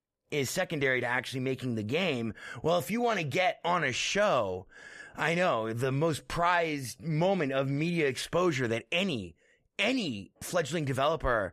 is secondary to actually making the game. Well, if you want to get on a show, I know the most prized moment of media exposure that any any fledgling developer